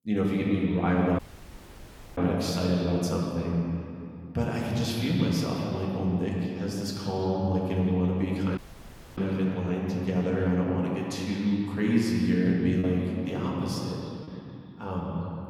you know, if you get me riled up and excited about something, but I could just feel myself. I'm like, well, Nick has this calm, like, you know, we want to be kind of in line together. I don't want to get too crazy here and be like the opposite. Um